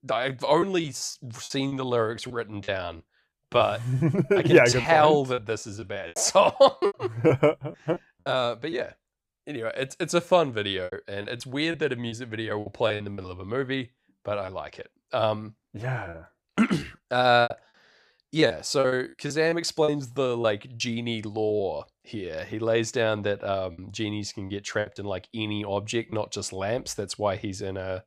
i've only seen the lyrics written down but i can yeah, tell thing. that this is a bad song uh, but yeah anyway it's it's a fun video and it's weird that a music video will play in the middle of a movie but i like it um yeah uh yeah, so Kazam explains the like genie law here. He lays down that um genies can get trapped in like any object, not just lamps. That's why he's in a